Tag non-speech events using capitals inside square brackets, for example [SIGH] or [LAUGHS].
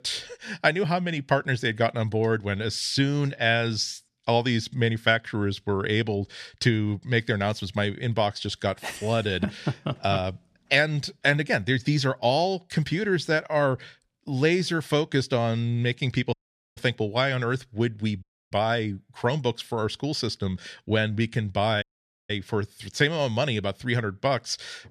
I knew how many partners they had gotten on board. When as soon as all these manufacturers were able to make their announcements, my inbox just got flooded. Uh, [LAUGHS] And and again, there's, these are all computers that are laser focused on making people think, well, why on earth would we buy Chromebooks for our school system when we can buy for the same amount of money, about 300 bucks